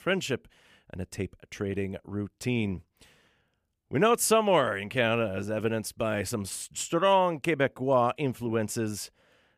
and a tape trading routine. We know it's somewhere in Canada, as evidenced by some strong Quebecois influences.